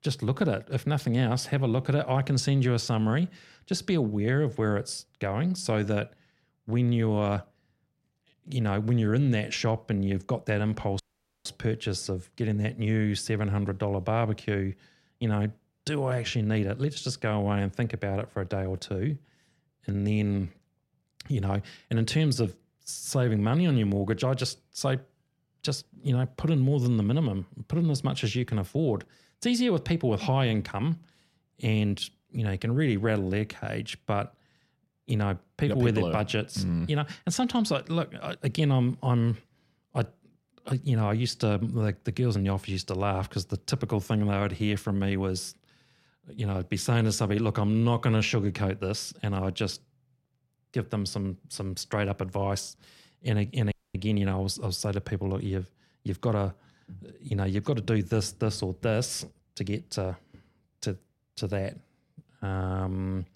just look at it if nothing else have a look at it i can send you a summary just be aware of where it's going so that when you're you know when you're in that shop and you've got that impulse purchase of getting that new $700 barbecue you know do i actually need it let's just go away and think about it for a day or two and then you know and in terms of saving money on your mortgage i just say just you know put in more than the minimum put in as much as you can afford it's easier with people with high income, and you know you can really rattle their cage. But you know people with yeah, their like, budgets, mm. you know. And sometimes, I look I, again, I'm, I'm, I, I, you know, I used to like the girls in the office used to laugh because the typical thing they would hear from me was, you know, I'd be saying to somebody, "Look, I'm not going to sugarcoat this," and I would just give them some some straight up advice. And, and again, you know, I'll, I'll say to people, look, "You've you've got to, you know, you've got to do this, this or this." get to to to that. Um,